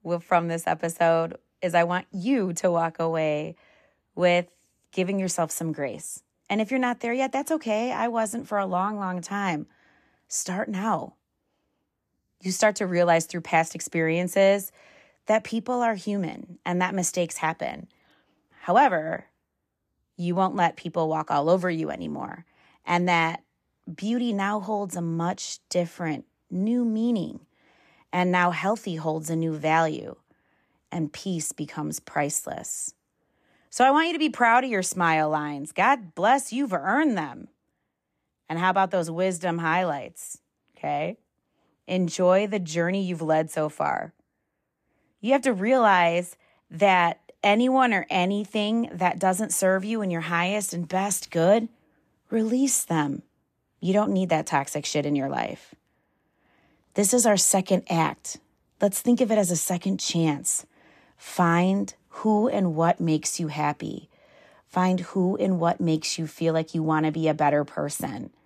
with from this episode is I want you to walk away with giving yourself some grace. And if you're not there yet, that's okay. I wasn't for a long, long time. Start now. You start to realize through past experiences that people are human and that mistakes happen. However, you won't let people walk all over you anymore. And that beauty now holds a much different new meaning. And now healthy holds a new value and peace becomes priceless. So I want you to be proud of your smile lines. God bless you've earned them. And how about those wisdom highlights? Okay. Enjoy the journey you've led so far. You have to realize that. Anyone or anything that doesn't serve you in your highest and best good, release them. You don't need that toxic shit in your life. This is our second act. Let's think of it as a second chance. Find who and what makes you happy. Find who and what makes you feel like you want to be a better person.